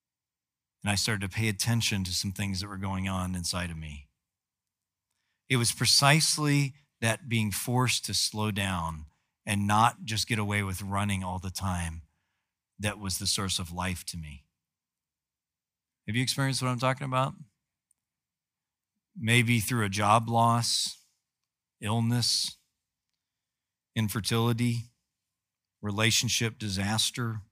And I started to pay attention to some things that were going on inside of me. It was precisely that being forced to slow down. And not just get away with running all the time, that was the source of life to me. Have you experienced what I'm talking about? Maybe through a job loss, illness, infertility, relationship disaster,